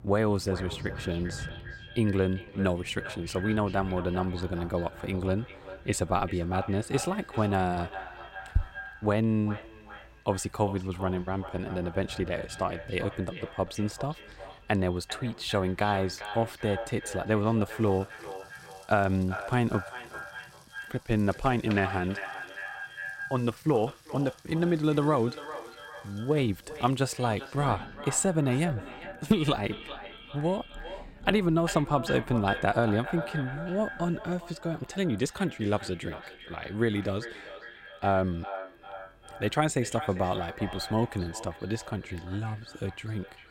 Wales there's restrictions. England, no restrictions. So we know damn well the numbers are gonna go up for England. It's about to be a madness. It's like when uh when obviously COVID was running rampant and then eventually they started they opened up the pubs and stuff and there was tweets showing guys off their tits, like they was on the floor, um pint of flipping a pint in their hand on the floor, on the in the middle of the road, waved. I'm just like, bruh, it's 7 a.m. like, what? I did not even know some pubs open like that early. I'm thinking, what on earth is going on? I'm telling you, this country loves a drink, like it really does. Um, they try and say stuff about like people smoking and stuff, but this country loves a drink.